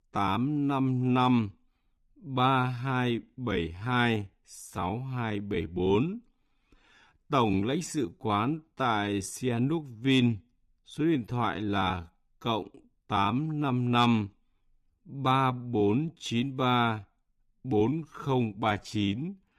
855 3272 6274. Tổng lãnh sự quán tại Sihanoukville số điện thoại là cộng 855 3493 4039